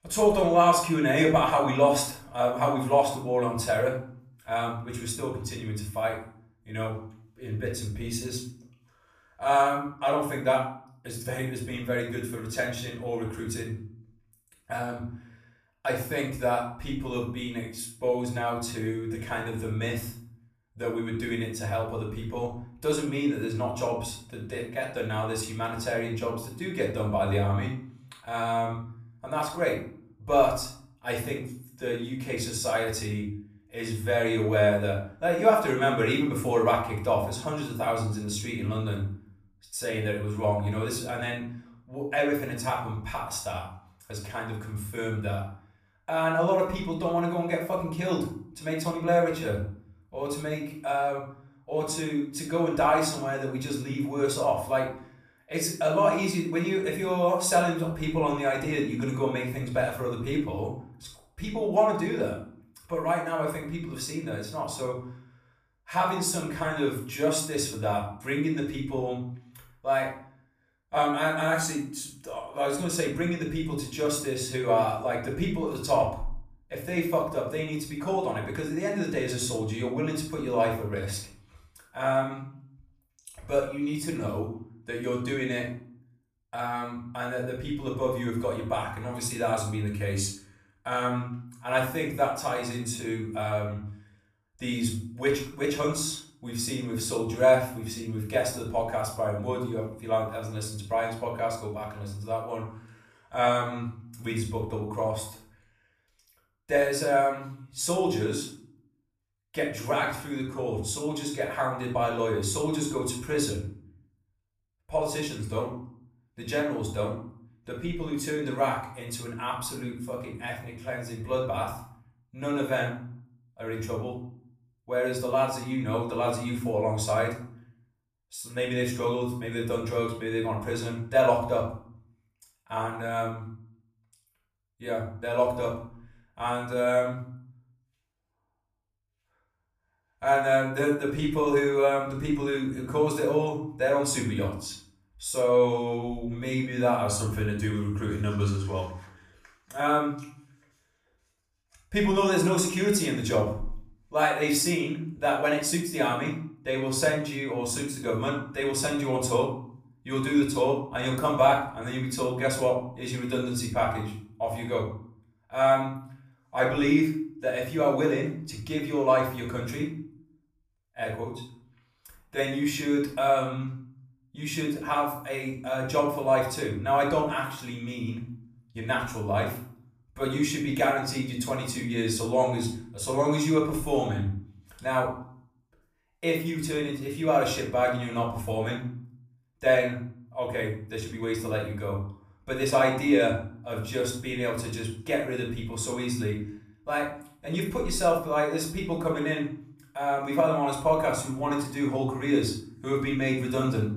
I talked on the last Q and a about how we lost um, how we've lost the war on terror, um, which we're still continuing to fight, you know in bits and pieces. Um, I don't think that very, has been very good for retention or recruiting. Um, I think that people have been exposed now to the kind of the myth that we were doing it to help other people. It doesn't mean that there's not jobs that get done now there's humanitarian jobs that do get done by the army um, and that's great. But I think the UK society is very aware that, like, you have to remember, even before Iraq kicked off, there's hundreds of thousands in the street in London saying that it was wrong, you know, this. And then everything that's happened past that has kind of confirmed that. And a lot of people don't want to go and get fucking killed to make Tony Blair richer or to make, um, or to, to go and die somewhere that we just leave worse off. Like, it's a lot easier when you, if you're selling people on the idea that you're going to go and make things better for other people, people want to do that. But right now, I think people have seen that it's not so. Having some kind of justice for that, bringing the people, like, um, and actually, I was going to say, bringing the people to justice who are like the people at the top. If they fucked up, they need to be called on it because at the end of the day, as a soldier, you're willing to put your life at risk, um, but you need to know. That you're doing it um, and that the people above you have got your back. And obviously, that hasn't been the case. Um, and I think that ties into um, these witch witch hunts we've seen with Soldier F, we've seen with guest of the podcast, Brian Wood. You if you haven't listened to Brian's podcast, go back and listen to that one. Um, Read his book, Double Crossed. There's um, soldiers get dragged through the court, soldiers get hounded by lawyers, soldiers go to prison. Politicians don't, the generals don't, the people who turned the Iraq into an absolute fucking ethnic cleansing bloodbath, none of them are in trouble, whereas the lads that you know, the lads that you fought alongside, maybe they've struggled, maybe they've done drugs, maybe they've gone to prison, they're locked up, and um, yeah, they're locked up, and. Um, and uh, the the people who um, the people who, who caused it all they're on super yachts, so maybe that has something to do with recruiting numbers as well. Um, people know there's no security in the job, like they've seen that when it suits the army, they will send you, or suits the government, they will send you on tour. You'll do the tour, and you'll come back, and then you'll be told, "Guess what? Here's your redundancy package. Off you go." Um, I believe that if you are willing to give your life for your country. Air quotes then you should um, you should have a, a job for life too now i don't actually mean your natural life but you should be guaranteed your 22 years so long as so long as you are performing now if you turn into if you are a shitbag and you're not performing then okay there should be ways to let you go but this idea of just being able to just get rid of people so easily like and you've put yourself like there's people coming in um, we've had them on this podcast. Who've wanted to do whole careers, who have been made redundant,